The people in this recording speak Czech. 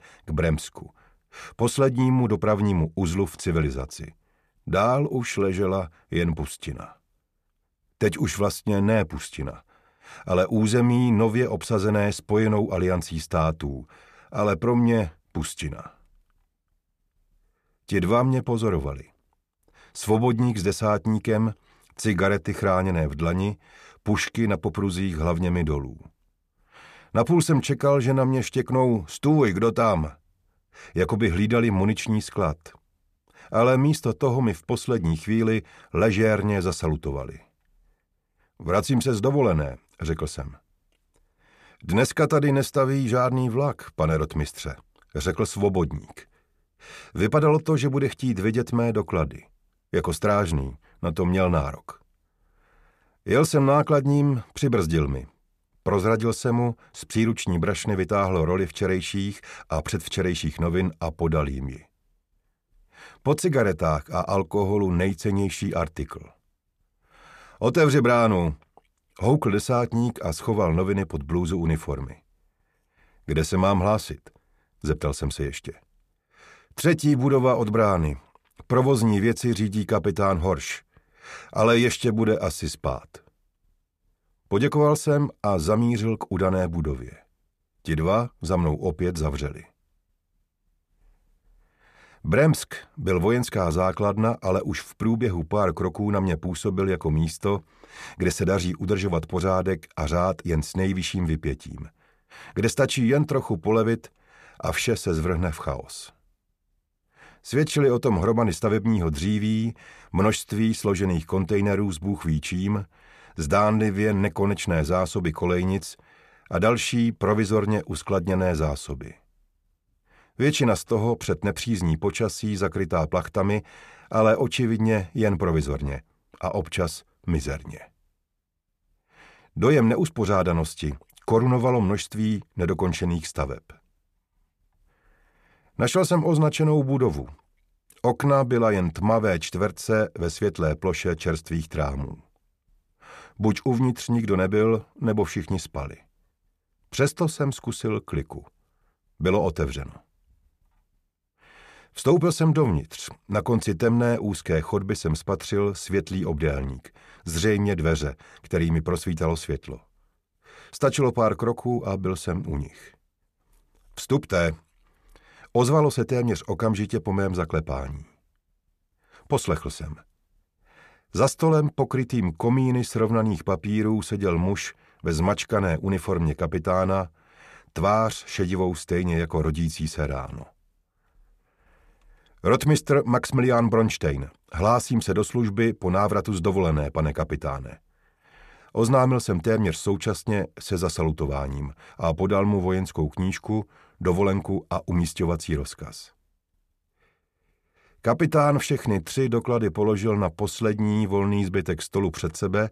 k Bremsku, poslednímu dopravnímu uzlu v civilizaci. Dál už ležela jen pustina. Teď už vlastně ne pustina, ale území nově obsazené spojenou aliancí států, ale pro mě pustina. Ti dva mě pozorovali. Svobodník s desátníkem, cigarety chráněné v dlani, pušky na popruzích hlavněmi dolů. Napůl jsem čekal, že na mě štěknou stůj, kdo tam, jako by hlídali muniční sklad. Ale místo toho mi v poslední chvíli ležérně zasalutovali. Vracím se dovolené, řekl jsem. Dneska tady nestaví žádný vlak, pane rotmistře, řekl svobodník. Vypadalo to, že bude chtít vidět mé doklady. Jako strážný na to měl nárok. Jel jsem nákladním, přibrzdil mi. Prozradil se mu, z příruční brašny vytáhl roli včerejších a předvčerejších novin a podal jim ji. Po cigaretách a alkoholu nejcennější artikl. Otevři bránu. Houkl desátník a schoval noviny pod blůzu uniformy. Kde se mám hlásit? Zeptal jsem se ještě. Třetí budova od brány. Provozní věci řídí kapitán Horš. Ale ještě bude asi spát. Poděkoval jsem a zamířil k udané budově. Ti dva za mnou opět zavřeli. Bremsk byl vojenská základna, ale už v průběhu pár kroků na mě působil jako místo, kde se daří udržovat pořádek a řád jen s nejvyšším vypětím, kde stačí jen trochu polevit a vše se zvrhne v chaos. Svědčili o tom hromady stavebního dříví, množství složených kontejnerů s bůhvíčím, zdánlivě nekonečné zásoby kolejnic a další provizorně uskladněné zásoby. Většina z toho před nepřízní počasí zakrytá plachtami, ale očividně jen provizorně a občas mizerně. Dojem neuspořádanosti korunovalo množství nedokončených staveb. Našel jsem označenou budovu. Okna byla jen tmavé čtverce ve světlé ploše čerstvých trámů. Buď uvnitř nikdo nebyl, nebo všichni spali. Přesto jsem zkusil kliku. Bylo otevřeno. Vstoupil jsem dovnitř. Na konci temné úzké chodby jsem spatřil světlý obdélník. Zřejmě dveře, kterými prosvítalo světlo. Stačilo pár kroků a byl jsem u nich. Vstupte, Ozvalo se téměř okamžitě po mém zaklepání. Poslechl jsem. Za stolem pokrytým komíny srovnaných papírů seděl muž ve zmačkané uniformě kapitána, tvář šedivou stejně jako rodící se ráno. Rotmistr Maximilian Bronstein, hlásím se do služby po návratu z dovolené, pane kapitáne. Oznámil jsem téměř současně se zasalutováním a podal mu vojenskou knížku, Dovolenku a umístěvací rozkaz. Kapitán všechny tři doklady položil na poslední volný zbytek stolu před sebe